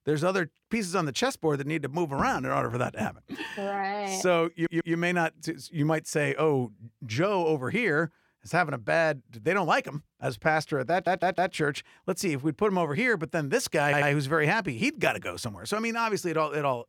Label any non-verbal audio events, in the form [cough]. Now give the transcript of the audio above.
there's other pieces on the chessboard that need to move around [laughs] in order for that to happen right. so you may not you might say oh joe over here is having a bad they don't like him as pastor at that church let's see if we put him over here but then this guy who's very happy he'd got to go somewhere so i mean obviously it all it all